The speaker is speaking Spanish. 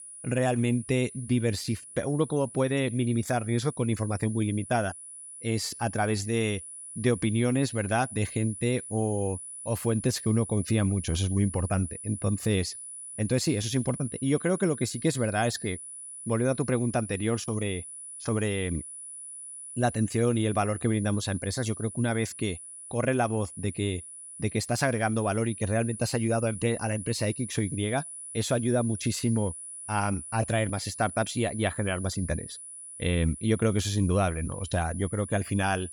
realmente diversificar, uno cómo puede minimizar riesgo con información muy limitada? Es a través de, de opiniones, ¿verdad? De gente o, o fuentes que uno confía mucho, eso es muy importante. Entonces, entonces sí, eso es importante. Y yo creo que lo que sí que es verdad es que, volviendo a tu pregunta anterior sobre, sobre la atención y el valor que brindamos a empresas, yo creo que una vez que corre la voz de que, de que estás agregando valor y que realmente has ayudado a, a la empresa X o Y, eso ayuda muchísimo a, a atraer más startups y a, y a generar más interés. Eh, y yo creo que eso es indudable, ¿no? O sea, yo creo que al final,